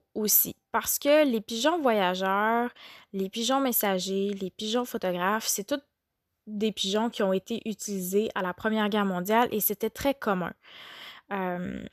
aussi, parce que les pigeons voyageurs, les pigeons messagers, les pigeons photographes, c'est tous des pigeons qui ont été utilisés à la Première Guerre mondiale et c'était très commun. Euh,